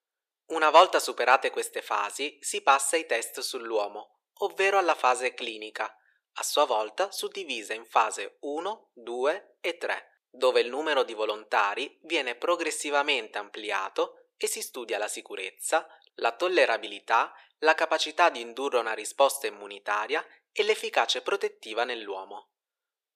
Una volta superate queste fasi, si passa ai test sull'uomo. Ovvero alla fase clinica, a sua volta suddivisa in fase 1, 2 e 3, dove il numero di volontari viene progressivamente ampliato e si studia la sicurezza, la tollerabilità, la capacità di indurre una risposta immunitaria e l'efficacia e protettiva nell'uomo.